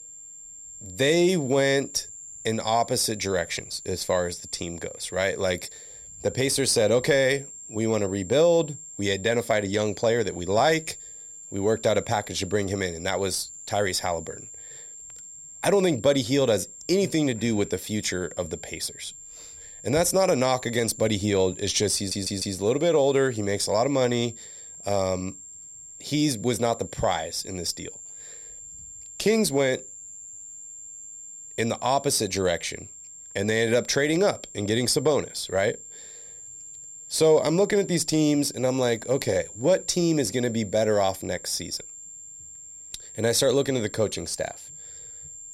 they went in opposite directions as far as the team goes right like the pacers said okay we want to rebuild we identified a young player that we like we worked out a package to bring him in and that was tyrese halliburton i don't think buddy Heald has anything to do with the future of the pacers and that's not a knock against Buddy Heald. It's just he's a little bit older. He makes a lot of money. Um, he was not the prize in this deal. Kings went in the opposite direction and they ended up trading up and getting Sabonis, right? So I'm looking at these teams and I'm like, okay, what team is going to be better off next season? And I start looking at the coaching staff.